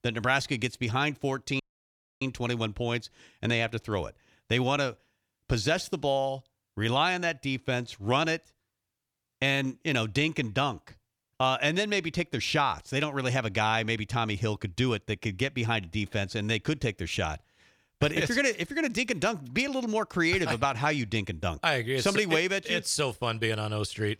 that nebraska gets behind 14 21 points and they have to throw it they want to possess the ball Rely on that defense, run it, and you know dink and dunk, uh, and then maybe take their shots. They don't really have a guy. Maybe Tommy Hill could do it. That could get behind a defense, and they could take their shot. But if it's, you're gonna if you're gonna dink and dunk, be a little more creative about how you dink and dunk. I agree. It's, Somebody it, wave at you. It's so fun being on O Street.